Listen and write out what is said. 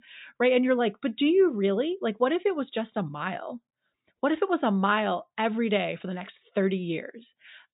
right? And you're like, but do you really? Like, what if it was just a mile? What if it was a mile every day for the next 30 years?